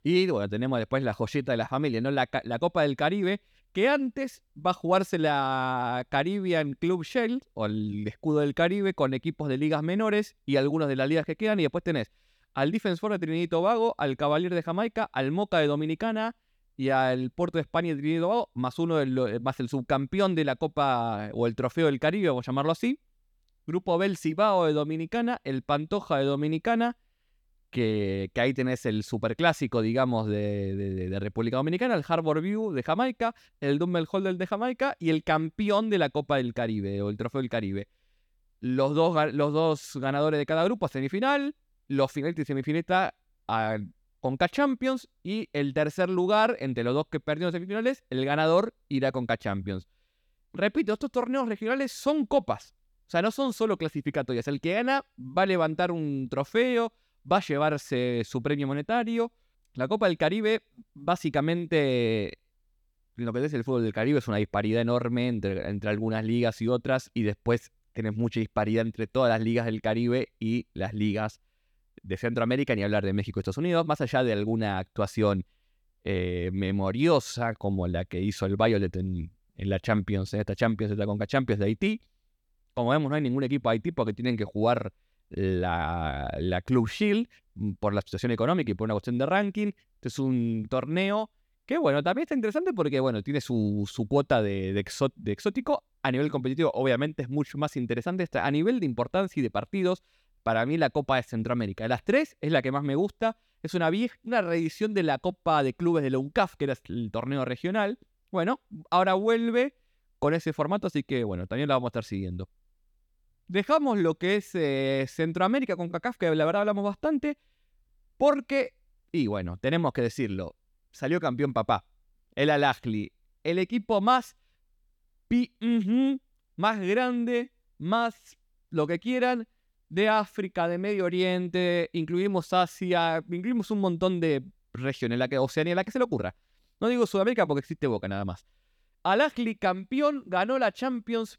y bueno tenemos después la joyeta de la familia no la, la copa del Caribe que antes va a jugarse la Caribia en Club Shell, o el escudo del Caribe con equipos de ligas menores y algunos de las ligas que quedan y después tenés al defensor de Trinidad y Tobago al Cavalier de Jamaica al Moca de Dominicana y al Puerto de España de Trinidad más uno del, más el subcampeón de la copa o el trofeo del Caribe vamos a llamarlo así Grupo Bel de Dominicana el Pantoja de Dominicana que, que ahí tenés el superclásico, digamos, de, de, de República Dominicana, el View de Jamaica, el Dummel de Jamaica y el campeón de la Copa del Caribe o el Trofeo del Caribe. Los dos, los dos ganadores de cada grupo a semifinal, los finalistas y semifinales a, a Conca Champions y el tercer lugar, entre los dos que perdieron semifinales, el ganador irá a Conca Champions. Repito, estos torneos regionales son copas, o sea, no son solo clasificatorias. El que gana va a levantar un trofeo. Va a llevarse su premio monetario. La Copa del Caribe, básicamente, lo que es el fútbol del Caribe es una disparidad enorme entre, entre algunas ligas y otras. Y después tienes mucha disparidad entre todas las ligas del Caribe y las ligas de Centroamérica, ni hablar de México y Estados Unidos, más allá de alguna actuación eh, memoriosa como la que hizo el Violet en, en la Champions, en esta Champions de la Conca, Champions de Haití. Como vemos, no hay ningún equipo de Haití porque tienen que jugar. La, la Club Shield por la situación económica y por una cuestión de ranking. Este es un torneo que, bueno, también está interesante porque, bueno, tiene su, su cuota de, de, exo- de exótico. A nivel competitivo, obviamente, es mucho más interesante. A nivel de importancia y de partidos, para mí la Copa de Centroamérica. De las tres es la que más me gusta. Es una, vieja, una reedición de la Copa de Clubes de UNCAF, que era el torneo regional. Bueno, ahora vuelve con ese formato, así que, bueno, también la vamos a estar siguiendo dejamos lo que es eh, Centroamérica con Kakaf, que la verdad hablamos bastante, porque y bueno tenemos que decirlo salió campeón papá el Alashkly, el equipo más pi- uh-huh, más grande, más lo que quieran de África, de Medio Oriente, incluimos Asia, incluimos un montón de regiones, la que o sea, ni a la que se le ocurra. No digo Sudamérica porque existe Boca nada más. Alashkly campeón, ganó la Champions